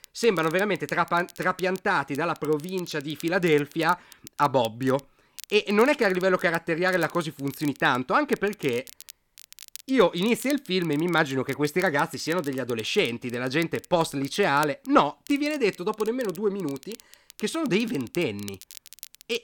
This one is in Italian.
sembrano veramente trapa- trapiantati dalla provincia di Filadelfia a Bobbio. E non è che a livello caratteriale la cosa funzioni tanto, anche perché io inizio il film e mi immagino che questi ragazzi siano degli adolescenti, della gente post-liceale. No, ti viene detto dopo nemmeno due minuti che sono dei ventenni. E,